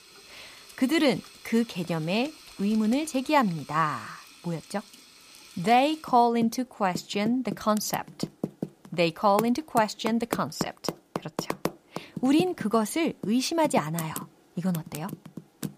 그들은 그 개념에 의문을 제기합니다. 뭐였죠? They call into question the concept They call into question the concept. 그렇죠. 우린 그것을 의심하지 않아요. 이건 어때요?